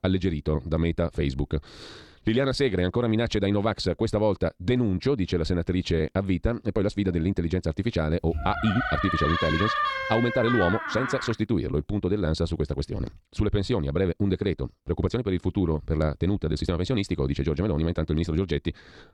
alleggerito da Meta Facebook. Liliana Segre ancora minacce dai Novax, questa volta denuncio, dice la senatrice a vita, e poi la sfida dell'intelligenza artificiale o AI, Artificial Intelligence, aumentare l'uomo senza sostituirlo. Il punto dell'ANSA su questa questione. Sulle pensioni, a breve un decreto preoccupazioni per il futuro per la tenuta del sistema pensionistico, dice Giorgia Meloni, ma intanto il ministro Giorgetti